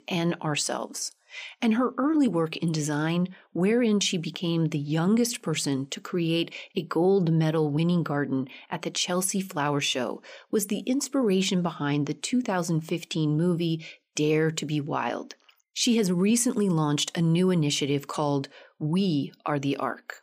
and Ourselves. And her early work in design, wherein she became the youngest person to create a gold medal winning garden at the Chelsea Flower Show, was the inspiration behind the 2015 movie Dare to Be Wild. She has recently launched a new initiative called We Are the Ark.